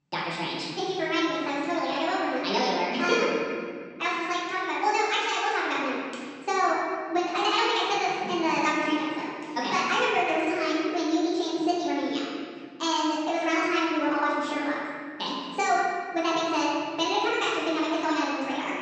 dr strange thank you for reminding me because i was totally gonna go over him i know you were um i also just like talking about him well no actually i will talk about him so when I, I don't think I said this in the Doctor Strange episode, okay, but I remember there was a time when you, me, Shane, and Sydney were hanging out, and it was around the time we were all watching Sherlock. Okay, so with that being said, Benedict Cumberbatch is becoming is going on everyone's radar.